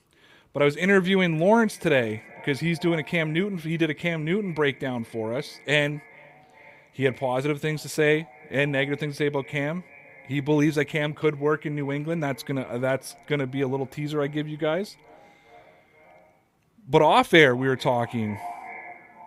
but i was interviewing lawrence today because he's doing a cam newton he did a cam newton breakdown for us and he had positive things to say and negative things to say about cam he believes that cam could work in new england that's gonna that's gonna be a little teaser i give you guys but off air we were talking